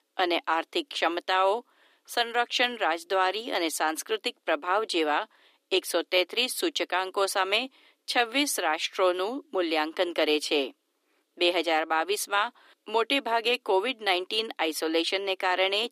અને આર્થિક ક્ષમતાઓ સંરક્ષણ રાજદ્વારી અને સાંસ્કૃતિક પ્રભાવ જેવા એકસો તેત્રીસ સૂચકાંકો સામે છવ્વીસ રાષ્ટ્રોનું મૂલ્યાંકન કરે છે બે હજાર બાવીસમાં મોટે ભાગે કોવિડ નાઇન્ટીન આઇસોલેશનને કારણે